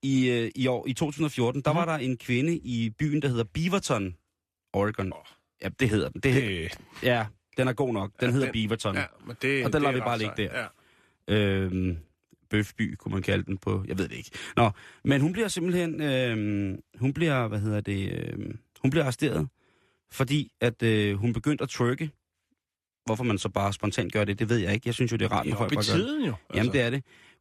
i, i år, i 2014, der ja. var der en kvinde i byen, der hedder Beaverton, Oregon. Ja, det hedder den. Det, det. Ja, den er god nok. Den ja, hedder men, Beaverton. Ja, men det, Og den det lader vi bare ligge der. Ja. Øhm, Bøfby kunne man kalde den på. Jeg ved det ikke. Nå, men hun bliver simpelthen, øh, hun bliver, hvad hedder det, øh, hun bliver arresteret, fordi at øh, hun begyndte at trykke hvorfor man så bare spontant gør det, det ved jeg ikke. Jeg synes jo, det er rart, at folk bare det. Jo, altså. Jamen, det er det.